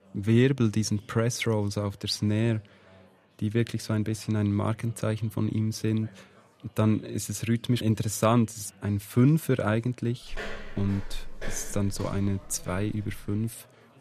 Wirbel, diesen Press Rolls auf der Snare, die wirklich so ein bisschen ein Markenzeichen von ihm sind. Dann ist es rhythmisch interessant, es ist ein Fünfer eigentlich und es ist dann so eine zwei über fünf